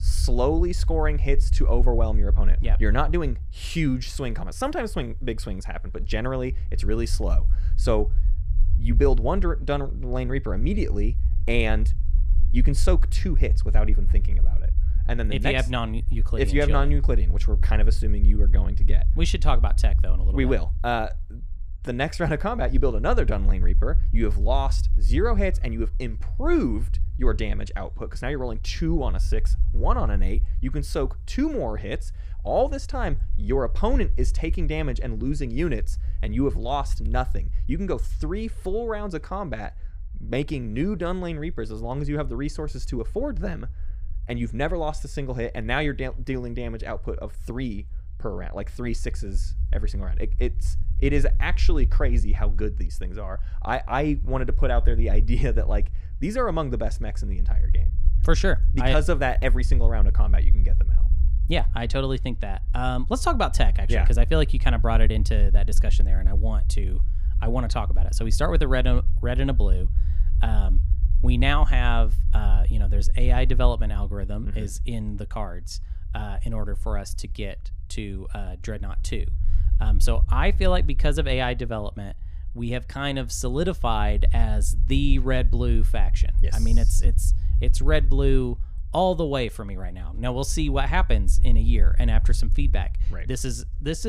Slowly scoring hits to overwhelm your opponent. Yep. You're not doing huge swing combat. Sometimes swing, big swings happen, but generally it's really slow. So you build one Dunlane Reaper immediately and you can soak two hits without even thinking about it. And then the if, next, you non-Euclidean, if you have non Euclidean. If you have non Euclidean, which we're kind of assuming you are going to get. We should talk about tech though in a little we bit. We will. Uh, the next round of combat, you build another lane Reaper. You have lost zero hits and you have improved. Your damage output because now you're rolling two on a six, one on an eight. You can soak two more hits. All this time, your opponent is taking damage and losing units, and you have lost nothing. You can go three full rounds of combat making new Dunlane Reapers as long as you have the resources to afford them, and you've never lost a single hit, and now you're da- dealing damage output of three per round, like three sixes every single round. It- it's it is actually crazy how good these things are I, I wanted to put out there the idea that like these are among the best mechs in the entire game for sure because I, of that every single round of combat you can get them out yeah i totally think that um, let's talk about tech actually because yeah. i feel like you kind of brought it into that discussion there and i want to i want to talk about it so we start with a red, a, red and a blue um, we now have uh, you know there's ai development algorithm mm-hmm. is in the cards uh, in order for us to get to uh, dreadnought 2 um so I feel like because of AI development we have kind of solidified as the red blue faction. Yes. I mean it's it's it's red blue all the way for me right now. Now we'll see what happens in a year and after some feedback. Right. This is this